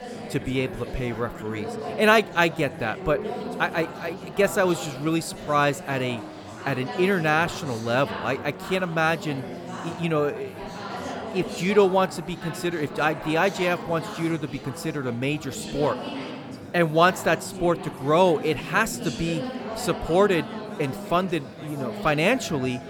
to be able to pay referees, and I, I get that. But I, I, I guess I was just really surprised at a at an international level. I I can't imagine you know. If judo wants to be considered, if the IJF wants judo to be considered a major sport and wants that sport to grow, it has to be supported and funded, you know, financially,